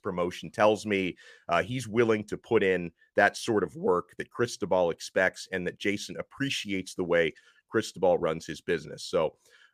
promotion tells me uh, he's willing to put in that sort of work that Cristobal expects, and that Jason appreciates the way Cristobal runs his business. So uh,